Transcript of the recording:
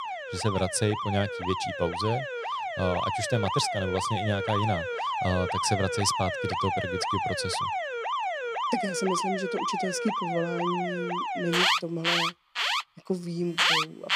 že se vracejí po nějaké větší pauze, uh, ať už to je mateřská nebo vlastně i nějaká jiná, uh, tak se vracejí zpátky do toho pedagogického procesu? Tak já si myslím, že to učitelské povolání není v tomhle jako výjimkou a